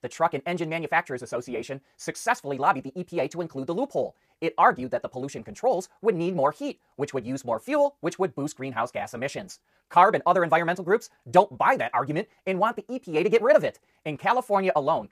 The Truck and Engine Manufacturers Association successfully lobbied the EPA to include the loophole. It argued that the pollution controls would need more heat, which would use more fuel, which would boost greenhouse gas emissions. CARB and other environmental groups don't buy that argument and want the EPA to get rid of it. In California alone,